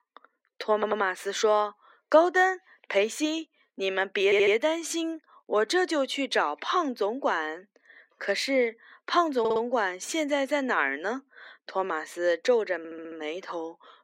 托马斯说：“高登，裴西，你们别担心，我这就去找胖总管。可是胖总管现在在哪儿呢？”托马斯皱着眉头